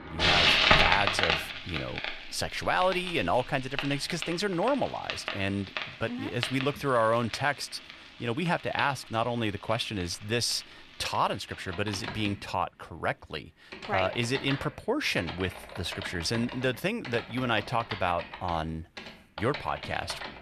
you have fads of, you know, Sexuality and all kinds of different things because things are normalized. And, but mm-hmm. as we look through our own texts, you know, we have to ask not only the question, is this taught in scripture, but is it being taught correctly? Right. Uh, is it in proportion with the scriptures? And the thing that you and I talked about on your podcast,